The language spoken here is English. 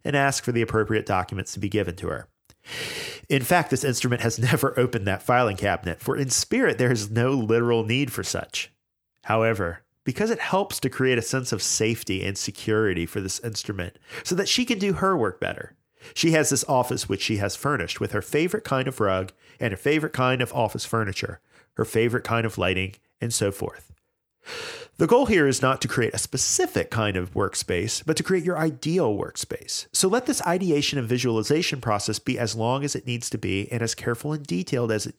and ask for the appropriate documents to be given to her. In fact, this instrument has never opened that filing cabinet, for in spirit, there is no literal need for such. However, because it helps to create a sense of safety and security for this instrument so that she can do her work better, she has this office which she has furnished with her favorite kind of rug and her favorite kind of office furniture, her favorite kind of lighting, and so forth the goal here is not to create a specific kind of workspace but to create your ideal workspace so let this ideation and visualization process be as long as it needs to be and as careful and detailed as it